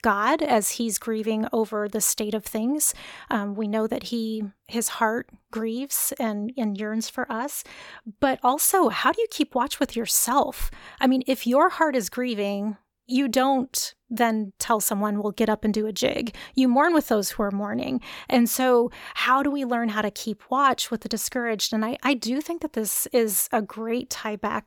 god as he's grieving over the state of things um, we know that he his heart grieves and, and yearns for us but also how do you keep watch with yourself i mean if your heart is grieving you don't then tell someone, well, get up and do a jig. You mourn with those who are mourning. And so, how do we learn how to keep watch with the discouraged? And I, I do think that this is a great tie back